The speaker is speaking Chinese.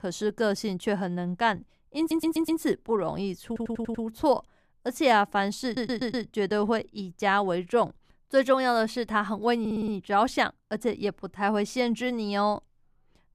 是个性却很能干，因此不容易出错，而且啊，凡事绝对会以家为重。最重要的是，他很为你着想，而且也不太会限制你哦